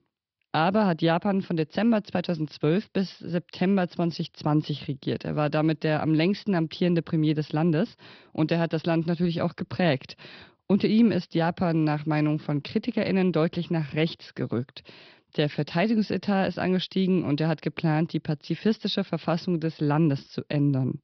Abe hat Japan von Dezember 2012 bis September 2020 regiert. Er war damit der am längsten amtierende Premier des Landes und er hat das Land natürlich auch geprägt. Unter ihm ist Japan nach Meinung von Kritiker*innen deutlich nach rechts gerückt. Der Verteidigungsetat ist angestiegen und er hat geplant, die pazifistische Verfassung des Landes zu ändern.